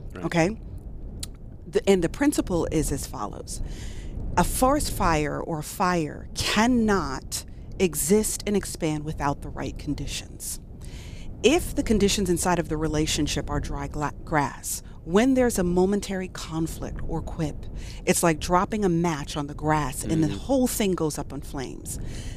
okay the, and the principle is as follows a forest fire or a fire cannot exist and expand without the right conditions if the conditions inside of the relationship are dry gla- grass, when there's a momentary conflict or quip, it's like dropping a match on the grass and mm-hmm. the whole thing goes up in flames.